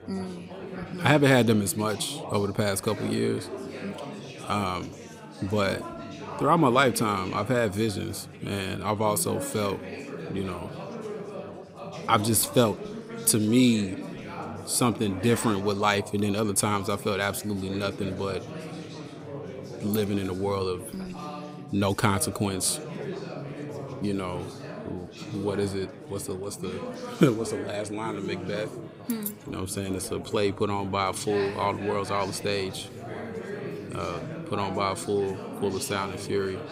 I haven't had them as much over the past couple of years, okay um. But throughout my lifetime I've had visions and I've also felt, you know, I've just felt to me something different with life. And then other times I felt absolutely nothing but living in a world of mm. no consequence, you know, what is it? What's the what's the what's the last line of Macbeth? Hmm. You know what I'm saying? It's a play put on by a fool, all the world's all the stage. Uh, put on by a fool, full of sound and fury,